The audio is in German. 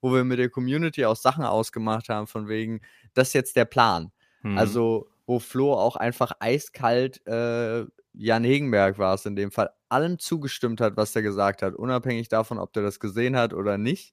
wo wir mit der Community auch Sachen ausgemacht haben, von wegen, das ist jetzt der Plan. Mhm. Also, wo Flo auch einfach eiskalt äh, Jan Hegenberg war, es in dem Fall, allem zugestimmt hat, was er gesagt hat, unabhängig davon, ob der das gesehen hat oder nicht.